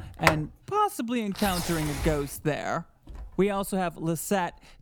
and possibly encountering a ghost there. We also have Lisette